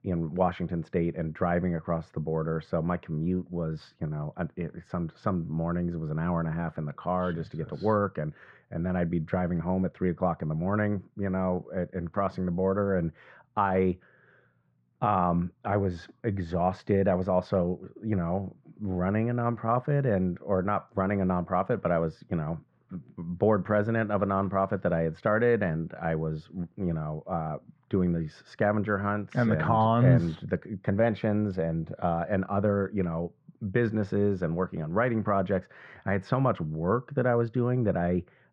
in Washington State and driving across the border. So my commute was, you know, it, some some mornings it was an hour and a half in the car Jesus. just to get to work, and and then I'd be driving home at three o'clock in the morning, you know, and crossing the border. And I, um, I was exhausted. I was also, you know, running a nonprofit and or not running a nonprofit, but I was, you know board president of a nonprofit that I had started and I was, you know, uh, doing these scavenger hunts and, and the cons and the conventions and, uh, and other, you know, businesses and working on writing projects. And I had so much work that I was doing that I,